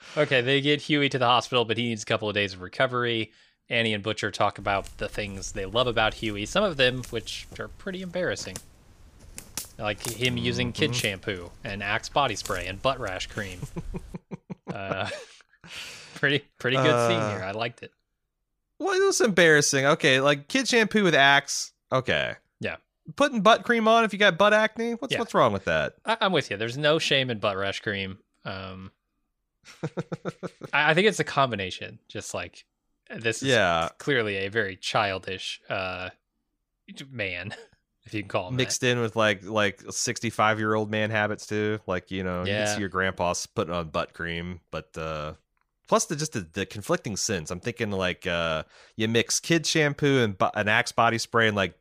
okay, they get Huey to the hospital, but he needs a couple of days of recovery. Annie and Butcher talk about the things they love about Huey, some of them which are pretty embarrassing. Like him using mm-hmm. kid shampoo and axe body spray and butt rash cream. uh, pretty pretty good uh, scene here. I liked it. Well, it was embarrassing. Okay. Like kid shampoo with axe. Okay. Yeah. Putting butt cream on if you got butt acne. What's, yeah. what's wrong with that? I, I'm with you. There's no shame in butt rash cream. Um, I, I think it's a combination, just like. This is yeah. clearly a very childish uh man, if you can call him. Mixed that. in with like like sixty five year old man habits too. Like, you know, yeah. you can see your grandpa's putting on butt cream, but uh plus the just the, the conflicting sense. I'm thinking like uh you mix kid shampoo and an axe body spray and like